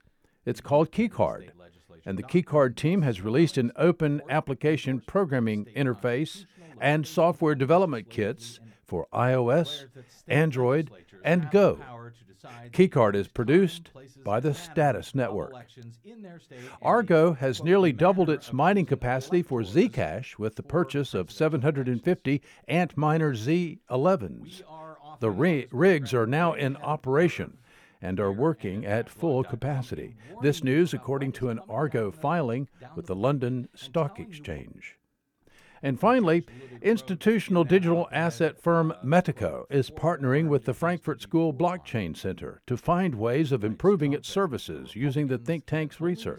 It's called Keycard. And the Keycard team has released an open application programming interface and software development kits for iOS, Android, and Go. Keycard is produced by the Status Network. Argo has nearly doubled its mining capacity for Zcash with the purchase of 750 Antminer Z11s. The rig- rigs are now in operation and are working at full capacity this news according to an argo filing with the london stock exchange and finally, institutional digital asset firm Metico is partnering with the Frankfurt School Blockchain Center to find ways of improving its services using the think tank's